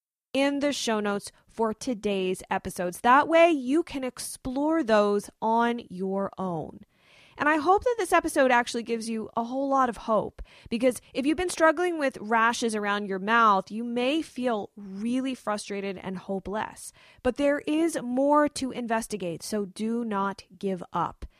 in the show notes for today's episodes. That way, you can explore those on your own. And I hope that this episode actually gives you a whole lot of hope because if you've been struggling with rashes around your mouth, you may feel really frustrated and hopeless. But there is more to investigate, so do not give up.